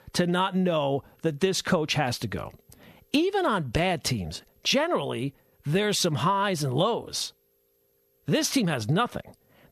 to not know that this coach has to go. Even on bad teams, generally, there's some highs and lows. This team has nothing.